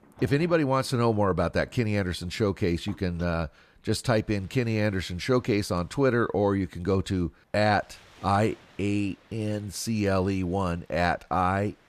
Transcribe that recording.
if anybody wants to know more about that kenny anderson showcase you can uh, just type in kenny anderson showcase on twitter or you can go to at i-a-n-c-l-e-1 at